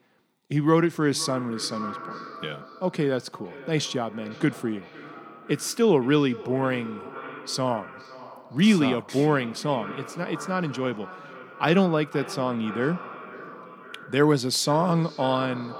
he wrote it for his son when his son was born yeah okay that's cool nice job man good for you it's still a really boring song really Sucks. a boring song it's not it's not enjoyable i don't like that song either there was a song on